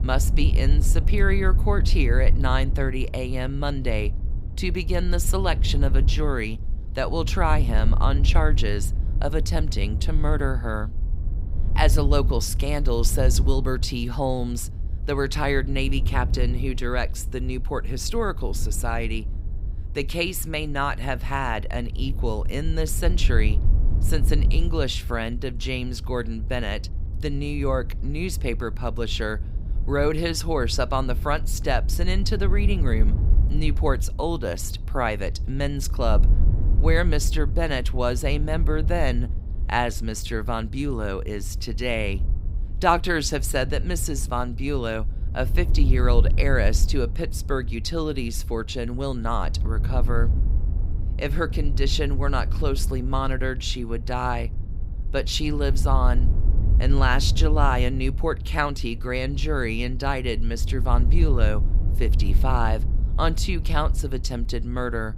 must be in superior court here at nine thirty a m monday to begin the selection of a jury that will try him on charges of attempting to murder her. as a local scandal says wilbur t holmes the retired navy captain who directs the newport historical society the case may not have had an equal in this century. Since an English friend of James Gordon Bennett, the New York newspaper publisher, rode his horse up on the front steps and into the Reading Room, Newport's oldest private men's club, where Mr. Bennett was a member then, as Mr. von Bulow is today. Doctors have said that Mrs. von Bulow, a 50 year old heiress to a Pittsburgh utilities fortune, will not recover. If her condition were not closely monitored, she would die. But she lives on. And last July, a Newport County grand jury indicted Mr. Von Bulow, 55, on two counts of attempted murder